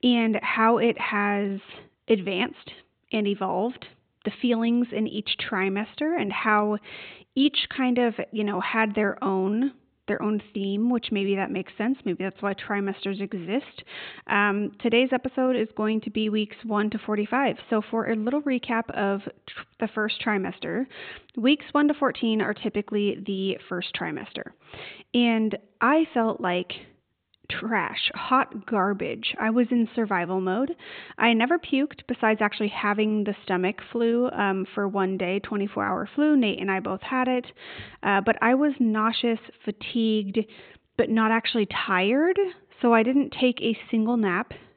and how it has advanced and evolved the feelings in each trimester and how each kind of, you know, had their own their own theme, which maybe that makes sense. Maybe that's why trimesters exist. Um, today's episode is going to be weeks one to 45. So, for a little recap of tr- the first trimester, weeks one to 14 are typically the first trimester. And I felt like Trash, hot garbage. I was in survival mode. I never puked besides actually having the stomach flu um, for one day, 24 hour flu. Nate and I both had it. Uh, but I was nauseous, fatigued, but not actually tired. So I didn't take a single nap